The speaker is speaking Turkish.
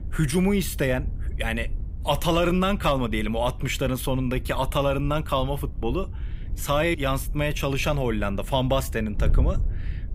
hücumu isteyen yani atalarından kalma diyelim o 60'ların sonundaki atalarından kalma futbolu sahaya yansıtmaya çalışan Hollanda Van Basten'in takımı